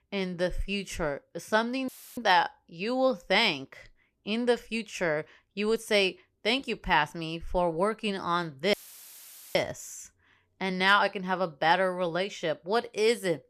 in the future? Something that you will thank in the future, you would say, Thank you, Pass Me, for working on this. And now I can have a better relationship. What is it?